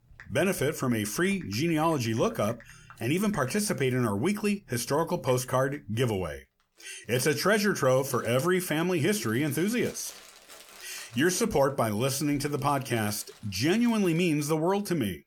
benefit from a free genealogy lookup, and even participate in our weekly historical postcard giveaway. It's a treasure trove for every family history enthusiast. Your support by listening to the podcast genuinely means the world to me.